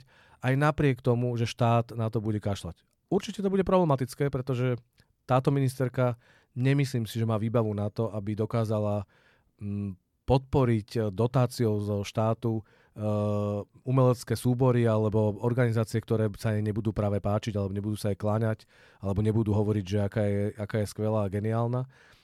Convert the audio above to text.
aj napriek tomu, že štát na to bude kašľať. Určite to bude problematické, pretože táto ministerka nemyslím si, že má výbavu na to, aby dokázala podporiť dotáciou zo štátu e, umelecké súbory alebo organizácie, ktoré sa jej nebudú práve páčiť, alebo nebudú sa jej kláňať, alebo nebudú hovoriť, že aká je, aká je skvelá a geniálna.